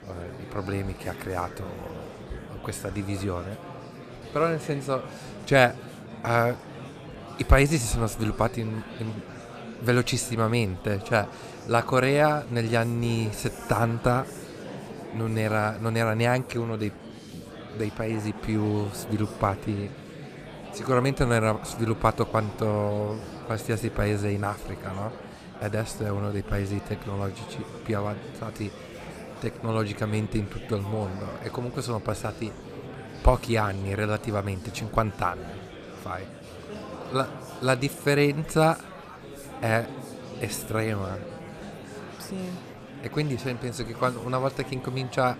i problemi che ha creato questa divisione, però nel senso, cioè, uh, i paesi si sono sviluppati in... in velocissimamente, cioè la Corea negli anni 70 non era, non era neanche uno dei, dei paesi più sviluppati sicuramente non era sviluppato quanto qualsiasi paese in Africa, no? e adesso è uno dei paesi tecnologici più avanzati tecnologicamente in tutto il mondo e comunque sono passati pochi anni relativamente 50 anni, fai la, la differenza... È estrema, sì. E quindi cioè, penso che quando, una volta che incomincia uh,